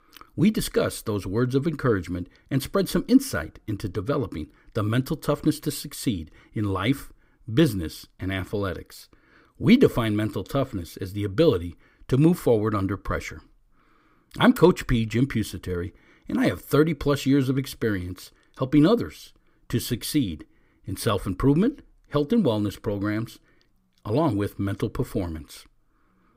We discuss those words of encouragement and spread some insight into developing the mental toughness to succeed in life. Business and athletics. We define mental toughness as the ability to move forward under pressure. I'm Coach P. Jim Pusateri, and I have 30 plus years of experience helping others to succeed in self-improvement, health, and wellness programs, along with mental performance.